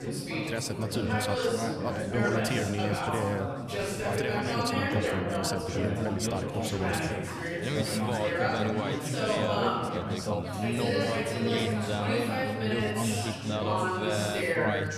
mm. intresset naturligt. så att, mm. att behålla Tierney efter det, efter det han har gjort sedan han kom från, från Celtic är väldigt starkt också av Sen är han ju svag för Ben Whites karriär också. Att liksom nobbad som liten, blev upphittad av